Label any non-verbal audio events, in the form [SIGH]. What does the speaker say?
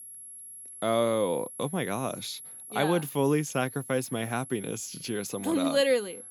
Oh, oh my gosh. Yeah. I would fully sacrifice my happiness to cheer someone up. [LAUGHS] Literally.